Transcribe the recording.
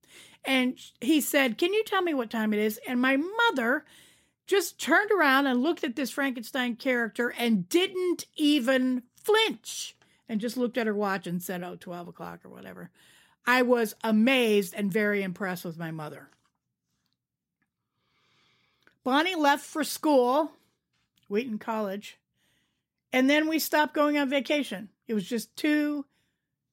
And he said, Can you tell me what time it is? And my mother just turned around and looked at this Frankenstein character and didn't even flinch and just looked at her watch and said, Oh, 12 o'clock or whatever. I was amazed and very impressed with my mother bonnie left for school wheaton college and then we stopped going on vacation it was just two